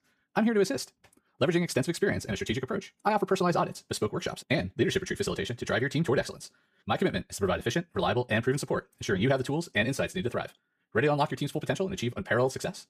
I'm here to assist. Leveraging extensive experience and a strategic approach, I offer personalized audits, bespoke workshops, and leadership retreat facilitation to drive your team toward excellence. My commitment is to provide efficient, reliable, and proven support, ensuring you have the tools and insights needed to thrive. Ready to unlock your team's full potential and achieve unparalleled success?